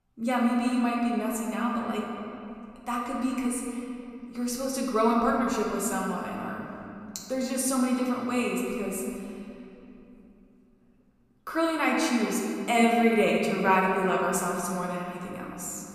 yeah, maybe you might be messy now, but like that could be because you're supposed to grow in partnership with someone, or there's just so many different ways. Because Curly and I choose every day to radically love ourselves more than anything else.